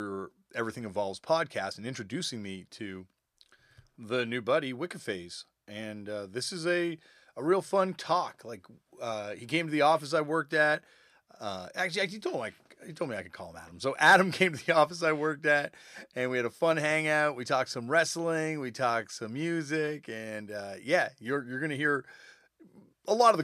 Everything Evolves podcast and introducing me to the new buddy, Wiccaface. And uh, this is a, a real fun talk. Like, uh, he came to the office I worked at. Uh, actually, I told him, like, he told me I could call him Adam, so Adam came to the office I worked at, and we had a fun hangout. We talked some wrestling, we talked some music, and uh, yeah, you're you're gonna hear a lot of